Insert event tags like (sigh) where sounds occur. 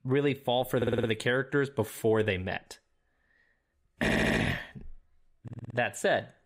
really fall for the characters before they met. (clears throat) that said,